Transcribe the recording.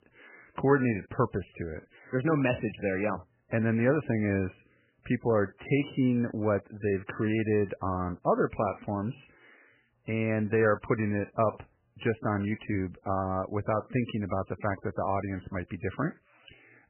coordinated purpose to it. There's no message there, yeah. And then the other thing is people are taking what they've created on other platforms and they are putting it up. Just on YouTube, uh, without thinking about the fact that the audience might be different.